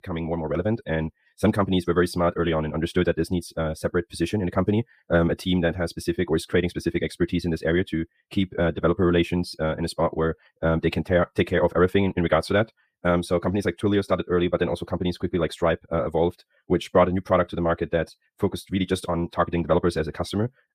more and more relevant. And some companies were very smart early on and understood that this needs a separate position in a company, um, a team that has specific or is creating specific expertise in this area to keep uh, developer relations uh, in a spot where um, they can tar- take care of everything in, in regards to that. Um, so, companies like Twilio started early, but then also companies quickly like Stripe uh, evolved, which brought a new product to the market that focused really just on targeting developers as a customer.